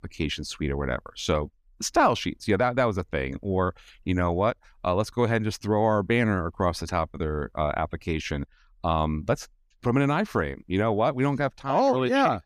suite or whatever. So Style sheets, yeah, that that was a thing. Or, you know what, uh, let's go ahead and just throw our banner across the top of their uh, application. Um, let's put them in an iframe. You know what, we don't have time, oh, to really yeah, any,